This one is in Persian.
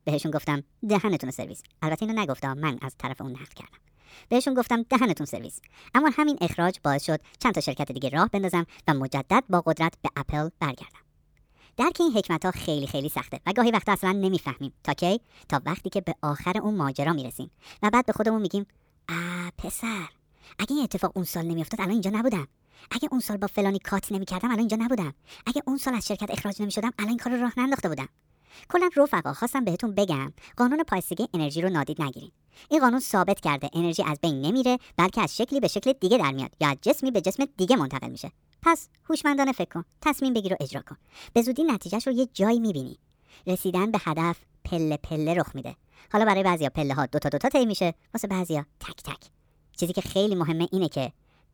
بهشون گفتم دهنتون سرویس البته اینو نگفته من از طرف اون نقل کردم بهشون گفتم دهنتون سرویس اما همین اخراج باعث شد چند تا شرکت دیگه راه بندازم و مجدد با قدرت به اپل برگردم درک این حکمت ها خیلی خیلی سخته و گاهی وقتا اصلا نمیفهمیم تا کی تا وقتی که به آخر اون ماجرا میرسیم و بعد به خودمون میگیم آ پسر اگه این اتفاق اون سال نمیافتاد الان اینجا نبودم اگه اون سال با فلانی کات نمیکردم الان اینجا نبودم اگه اون سال از شرکت اخراج نمی شدم الان این کار راه ننداخته بودم کلا رفقا خواستم بهتون بگم قانون پایستگی انرژی رو نادید نگیرین این قانون ثابت کرده انرژی از بین نمیره بلکه از شکلی به شکل دیگه در میاد یا از جسمی به جسم دیگه منتقل میشه پس هوشمندانه فکر کن تصمیم بگیر و اجرا کن به زودی نتیجهش رو یه جایی میبینی رسیدن به هدف پله پله رخ میده حالا برای بعضی ها پله ها دوتا دوتا طی میشه واسه بعضی ها تک تک چیزی که خیلی مهمه اینه که